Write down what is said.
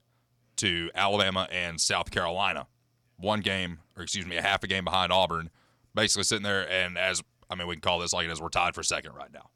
to Alabama and South Carolina. One game, or excuse me, a half a game behind Auburn. Basically sitting there, and as I mean, we can call this like it is, we're tied for second right now.